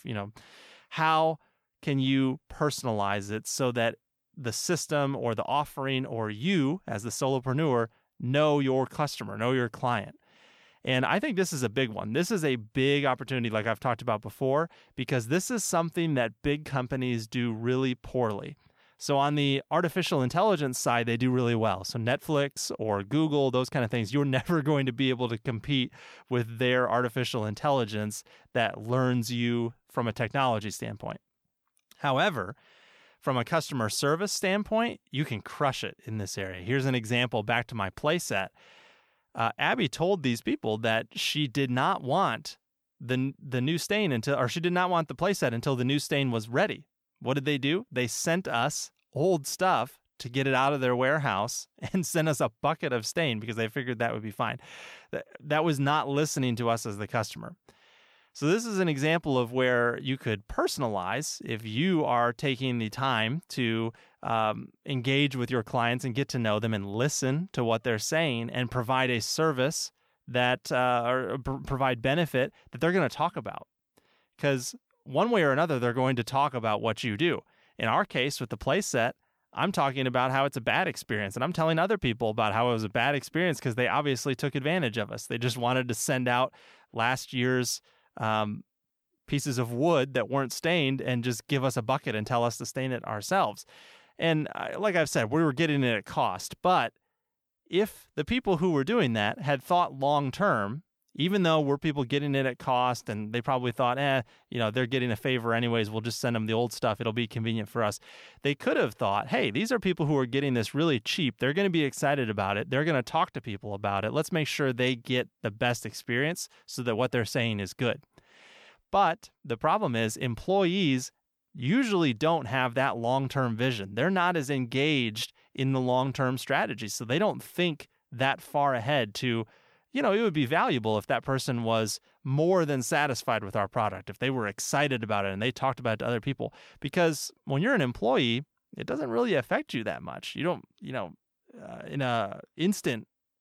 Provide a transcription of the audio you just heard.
you know how can you personalize it so that the system or the offering or you as the solopreneur know your customer know your client and I think this is a big one. This is a big opportunity, like I've talked about before, because this is something that big companies do really poorly. So, on the artificial intelligence side, they do really well. So, Netflix or Google, those kind of things, you're never going to be able to compete with their artificial intelligence that learns you from a technology standpoint. However, from a customer service standpoint, you can crush it in this area. Here's an example back to my playset. Uh, Abby told these people that she did not want the, the new stain until, or she did not want the playset until the new stain was ready. What did they do? They sent us old stuff to get it out of their warehouse and sent us a bucket of stain because they figured that would be fine. That, that was not listening to us as the customer. So, this is an example of where you could personalize if you are taking the time to um, engage with your clients and get to know them and listen to what they're saying and provide a service that uh, or provide benefit that they're going to talk about. Because, one way or another, they're going to talk about what you do. In our case with the playset, I'm talking about how it's a bad experience and I'm telling other people about how it was a bad experience because they obviously took advantage of us. They just wanted to send out last year's. Um, pieces of wood that weren't stained, and just give us a bucket and tell us to stain it ourselves, and I, like I've said, we were getting it at cost, but if the people who were doing that had thought long term. Even though we're people getting it at cost, and they probably thought, eh, you know, they're getting a favor anyways, we'll just send them the old stuff. It'll be convenient for us. They could have thought, hey, these are people who are getting this really cheap. They're going to be excited about it. They're going to talk to people about it. Let's make sure they get the best experience so that what they're saying is good. But the problem is, employees usually don't have that long term vision. They're not as engaged in the long term strategy. So they don't think that far ahead to, you know, it would be valuable if that person was more than satisfied with our product, if they were excited about it and they talked about it to other people. Because when you're an employee, it doesn't really affect you that much. You don't, you know, uh, in an instant